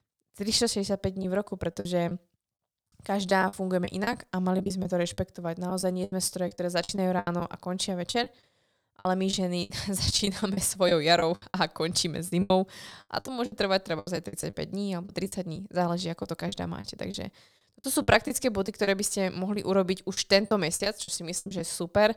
365 36, dní v roku, pretože každá fungujeme inak a mali by sme to rešpektovať. Naozaj nie sme stroje, ktoré začínajú ráno a končia večer, ale my ženy začíname svojou jarou a končíme zimou a to môže trvať treba aj 35 dní alebo 30 dní, záleží ako to každá máte. Takže to sú praktické body, ktoré by ste mohli urobiť už tento mesiac, čo si myslím, že je super,